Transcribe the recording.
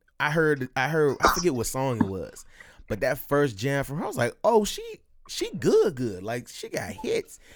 I heard, I heard, I forget what song it was, but that first jam from her, I was like, oh, she, she good, good. Like she got hits.